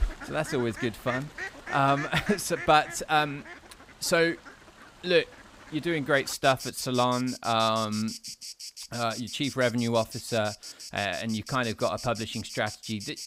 so that's always good fun um so, but um so look you're doing great stuff at salon um uh, Your chief revenue officer, uh, and you kind of got a publishing strategy that